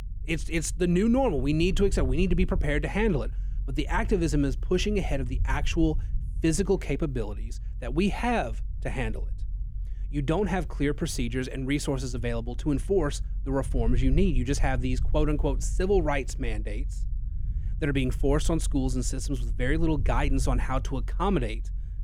it's, it's the new normal we need to accept it. we need to be prepared to handle it but the activism is pushing ahead of the actual physical capabilities that we have to handle it you don't have clear procedures and resources available to enforce the reforms you need you just have these quote-unquote civil rights mandates that are being forced on schools and systems with very little guidance on how to accommodate